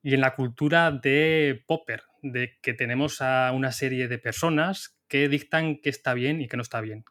y en la cultura de popper, de que tenemos a una serie de personas que dictan qué está bien y qué no está bien,